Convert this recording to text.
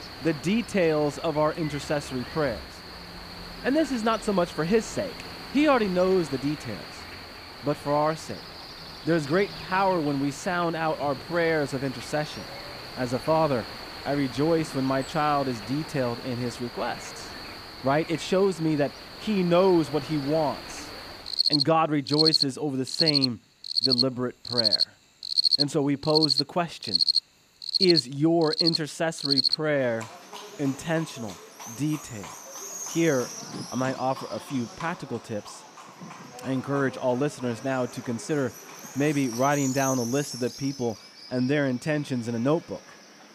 the details of our intercessory prayers. And this is not so much for His sake, He already knows the details. But for our sake. There is great power when we sound out our prayers of intercession. As a father, I rejoice when my child is detailed in his requests, right? It shows me that he knows what he wants, and God rejoices over the same deliberate prayer. And so we pose the question Is your intercessory prayer intentional, detailed? Here, I might offer a few practical tips. I encourage all listeners now to consider maybe writing down a list of the people and their intentions in a notebook.